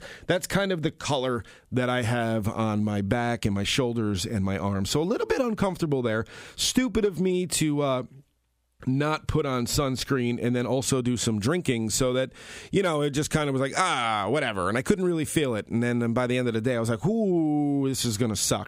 that's kind of the color that I have on my back and my shoulders and my arms. So a little bit uncomfortable there. Stupid of me to, uh. Not put on sunscreen and then also do some drinking so that you know it just kind of was like ah, whatever, and I couldn't really feel it. And then by the end of the day, I was like, ooh, this is gonna